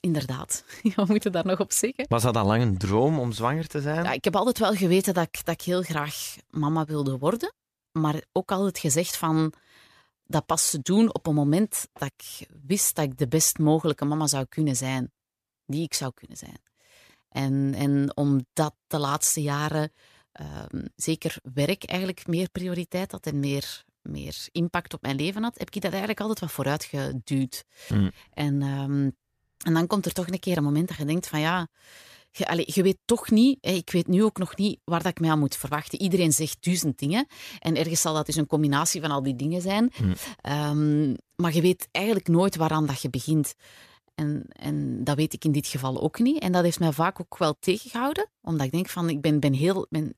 inderdaad. We moeten daar nog op zeggen. Was dat al lang een droom om zwanger te zijn? Ja, ik heb altijd wel geweten dat ik, dat ik heel graag mama wilde worden. Maar ook altijd gezegd van... Dat pas te doen op een moment dat ik wist dat ik de best mogelijke mama zou kunnen zijn die ik zou kunnen zijn. En, en omdat de laatste jaren um, zeker werk eigenlijk meer prioriteit had en meer, meer impact op mijn leven had, heb ik dat eigenlijk altijd wat vooruit geduwd. Mm. En, um, en dan komt er toch een keer een moment dat je denkt van ja, je, allee, je weet toch niet, hey, ik weet nu ook nog niet waar dat ik me aan moet verwachten. Iedereen zegt duizend dingen en ergens zal dat dus een combinatie van al die dingen zijn. Mm. Um, maar je weet eigenlijk nooit waaraan dat je begint. En, en dat weet ik in dit geval ook niet. En dat heeft mij vaak ook wel tegengehouden. Omdat ik denk: van ik ben, ben, heel, ben